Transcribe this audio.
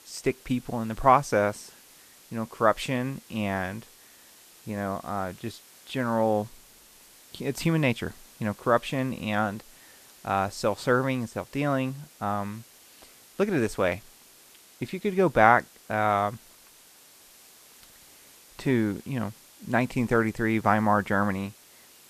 stick people in the process, you know corruption and you know uh just general- it's human nature you know corruption and uh, self serving and self dealing um look at it this way if you could go back uh to you know nineteen thirty three weimar Germany